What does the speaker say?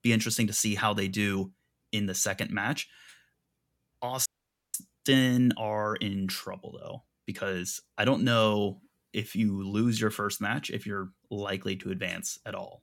be interesting to see how they do in the second match. Austin are in trouble, though, because I don't know. If you lose your first match, if you are likely to advance at all